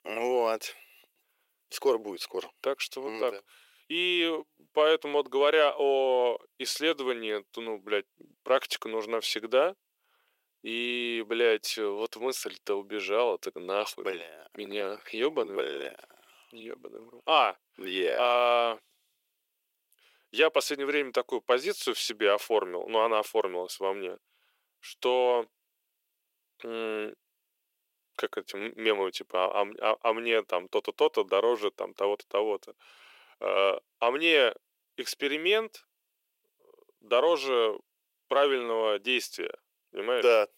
Вот. Скоро будет, скоро. Так что вот, вот так. Да. И поэтому вот говоря о исследовании, то, ну, блядь, практика нужна всегда. И, блядь, вот мысль-то убежала, так нахуй Бля. меня, ёбаный, ёбаный. А, yeah. а, я в последнее время такую позицию в себе оформил, ну, она оформилась во мне, что, как эти мемы, типа, а, а, а мне там то-то-то то-то дороже там того-то-того-то. Того-то. А мне эксперимент дороже правильного действия, понимаешь? Да,